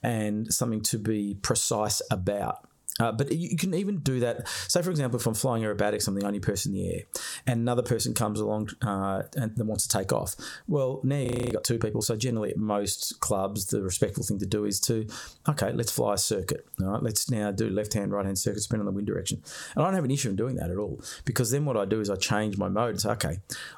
and something to be precise about uh, but you can even do that say for example if i'm flying aerobatics i'm the only person in the air and another person comes along uh, and then wants to take off well now you've got two people so generally at most clubs the respectful thing to do is to okay let's fly a circuit all right let's now do left hand right hand circuit spin on the wind direction and i don't have an issue in doing that at all because then what i do is i change my mode and say, okay